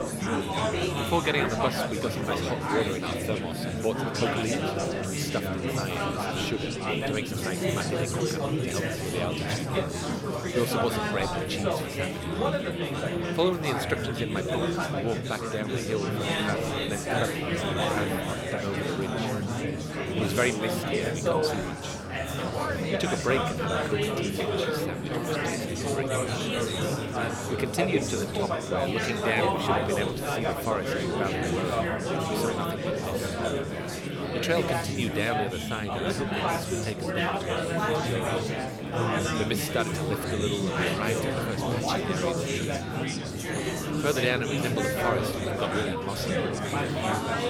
before getting on the bus we got some nice hot water in our thermos and bought some coca leaves which we stuffed inside with some sugar to make some nice mate de coca to help us with the altitude we also bought some bread and cheese for sandwiches. Following the instructions in my book, we walked back down the hill from the pass and then cut up on a path up and over the ridge. It was very misty and we couldn't see much. We took a break and had our coca tea and cheese sandwich which tasted great. We continued to the top where, looking down, we should have been able to see the forest in the valley below, but we saw nothing but mist. The trail continued down the other side, and I hoped that this would take us down to where I wanted to go. The mist started to lift a little and we arrived at the first patchy areas of trees. Further down it resembled a forest and got really mossy.